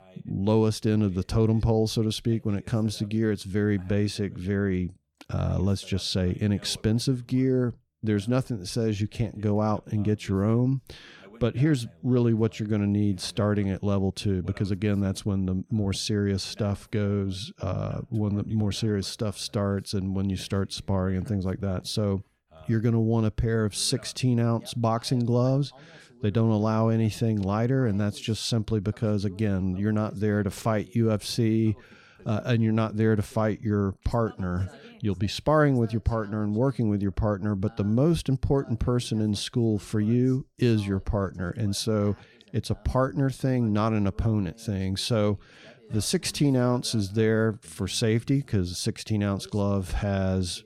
lowest end of the totem pole so to speak when it comes to gear it's very basic very uh, let's just say inexpensive gear there's nothing that says you can't go out and get your own but here's really what you're going to need starting at level two, because again, that's when the more serious stuff goes, uh, when the more serious stuff starts, and when you start sparring and things like that. So you're going to want a pair of 16 ounce boxing gloves. They don't allow anything lighter. And that's just simply because, again, you're not there to fight UFC. Uh, and you're not there to fight your partner. You'll be sparring with your partner and working with your partner, but the most important person in school for you is your partner. And so it's a partner thing, not an opponent thing. So the 16 ounce is there for safety because the 16 ounce glove has